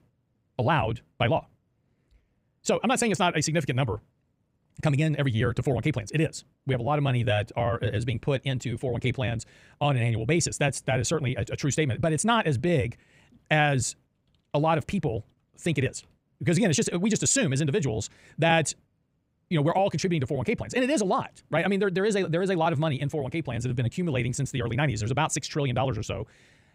allowed by law. so i'm not saying it's not a significant number coming in every year to 401k plans. it is. we have a lot of money that are, is being put into 401k plans on an annual basis. That's, that is certainly a, a true statement, but it's not as big as a lot of people think it is. because again, it's just we just assume as individuals, that you know we're all contributing to 401k plans and it is a lot right i mean there, there, is a, there is a lot of money in 401k plans that have been accumulating since the early 90s there's about six trillion dollars or so